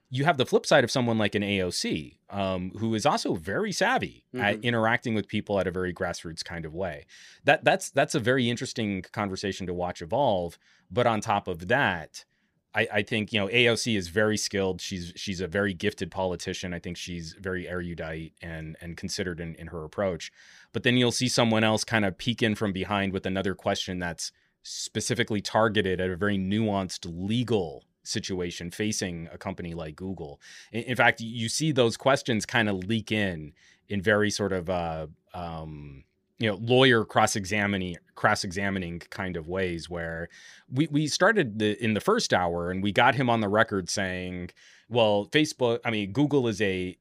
you have the flip side of someone like an AOC um, who is also very savvy mm-hmm. at interacting with people at a very grassroots kind of way. That, that's, that's a very interesting conversation to watch evolve. But on top of that, I, I think you know, AOC is very skilled. She's she's a very gifted politician. I think she's very erudite and and considered in in her approach. But then you'll see someone else kind of peek in from behind with another question that's specifically targeted at a very nuanced legal situation facing a company like Google. In fact, you see those questions kind of leak in in very sort of. Uh, um, you know, lawyer cross examining, cross examining kind of ways where we, we started the in the first hour and we got him on the record saying, "Well, Facebook, I mean, Google is a